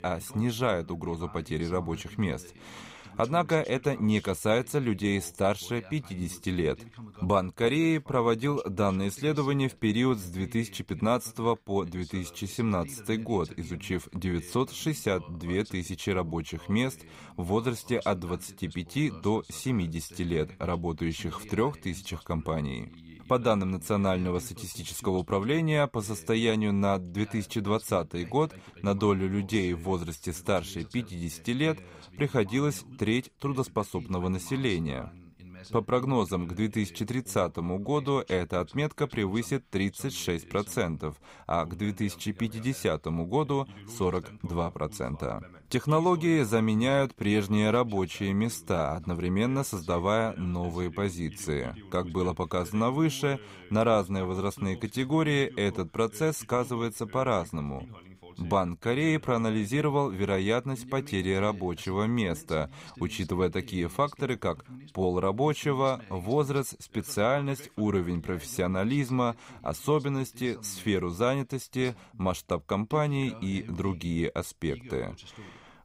а снижает угрозу потери рабочих мест. Однако это не касается людей старше 50 лет. Банк Кореи проводил данное исследование в период с 2015 по 2017 год, изучив 962 тысячи рабочих мест в возрасте от 25 до 70 лет, работающих в трех тысячах компаний. По данным Национального статистического управления, по состоянию на 2020 год на долю людей в возрасте старше 50 лет приходилось треть трудоспособного населения. По прогнозам, к 2030 году эта отметка превысит 36%, а к 2050 году – 42%. Технологии заменяют прежние рабочие места, одновременно создавая новые позиции. Как было показано выше, на разные возрастные категории этот процесс сказывается по-разному. Банк Кореи проанализировал вероятность потери рабочего места, учитывая такие факторы, как пол рабочего, возраст, специальность, уровень профессионализма, особенности, сферу занятости, масштаб компании и другие аспекты.